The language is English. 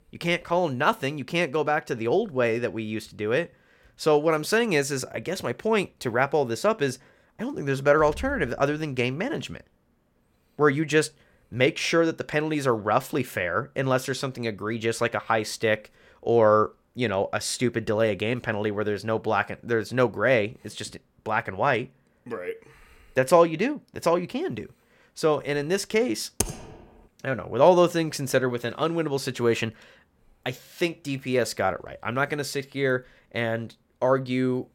You can't call nothing. You can't go back to the old way that we used to do it. So what I'm saying is, is I guess my point to wrap all this up is, I don't think there's a better alternative other than game management, where you just make sure that the penalties are roughly fair, unless there's something egregious like a high stick or you know a stupid delay a game penalty where there's no black and there's no gray. It's just black and white. Right. That's all you do. That's all you can do. So and in this case. I don't know. With all those things considered, with an unwinnable situation, I think DPS got it right. I'm not going to sit here and argue